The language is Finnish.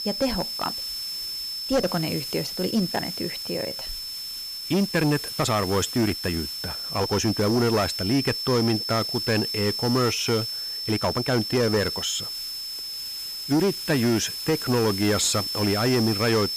ja tehokkaampi. Tietokoneyhtiöistä tuli internetyhtiöitä. Internet tasa-arvoisti yrittäjyyttä. Alkoi syntyä uudenlaista liiketoimintaa, kuten e-commerce, eli kaupan käyntiä verkossa. Yrittäjyys teknologiassa oli aiemmin